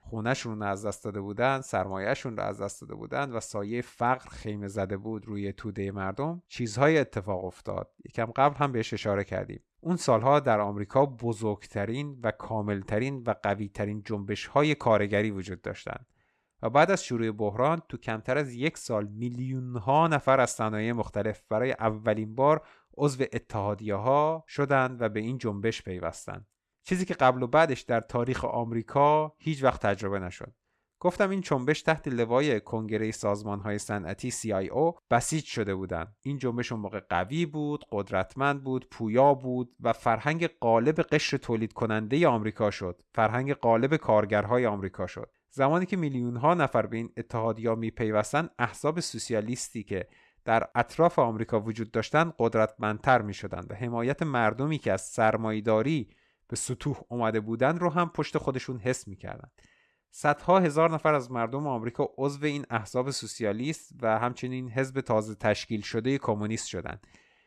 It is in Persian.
خونهشون رو از دست داده بودن سرمایهشون رو از دست داده بودن و سایه فقر خیمه زده بود روی توده مردم چیزهای اتفاق افتاد یکم قبل هم بهش اشاره کردیم اون سالها در آمریکا بزرگترین و کاملترین و قویترین جنبش های کارگری وجود داشتند. و بعد از شروع بحران تو کمتر از یک سال میلیون نفر از صنایع مختلف برای اولین بار عضو اتحادیه ها شدند و به این جنبش پیوستند چیزی که قبل و بعدش در تاریخ آمریکا هیچ وقت تجربه نشد گفتم این جنبش تحت لوای کنگره سازمان های صنعتی او بسیج شده بودند این جنبش موقع قوی بود قدرتمند بود پویا بود و فرهنگ غالب قشر تولید کننده آمریکا شد فرهنگ غالب کارگرهای آمریکا شد زمانی که میلیون ها نفر به این اتحادیه ها می احزاب سوسیالیستی که در اطراف آمریکا وجود داشتن قدرتمندتر می شدند و حمایت مردمی که از سرمایداری به سطوح اومده بودند رو هم پشت خودشون حس میکردند. کردن. صدها هزار نفر از مردم آمریکا عضو این احزاب سوسیالیست و همچنین حزب تازه تشکیل شده کمونیست شدند.